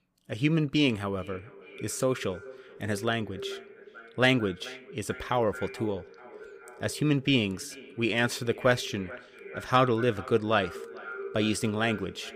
A human being, however, is social and has language; language is a powerful tool. As human beings, we answer the question of how to live a good life. By using language